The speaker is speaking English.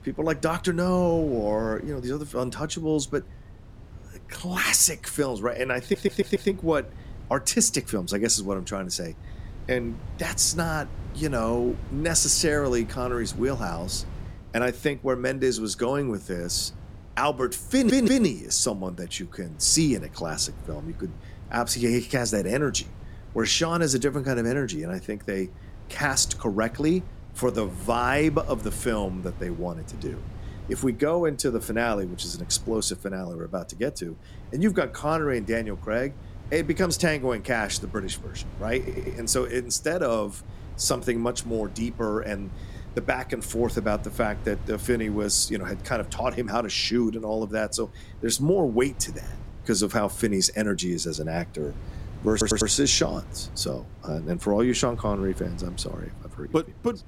people like Dr. No or, you know, these other untouchables, but classic films, right? And I think what artistic films, I guess is what I'm trying to say. And that's not, you know, necessarily Connery's wheelhouse. And I think where Mendes was going with this, Albert Finney is someone that you can see in a classic film. You could absolutely, he has that energy where Sean has a different kind of energy. And I think they, Cast correctly for the vibe of the film that they wanted to do. If we go into the finale, which is an explosive finale we're about to get to, and you've got Connery and Daniel Craig, it becomes Tango and Cash, the British version, right? And so instead of something much more deeper and the back and forth about the fact that uh, Finney was, you know, had kind of taught him how to shoot and all of that. So there's more weight to that because of how Finney's energy is as an actor. Versus Sean's, so and, and for all you Sean Connery fans, I'm sorry if I've hurt you. But but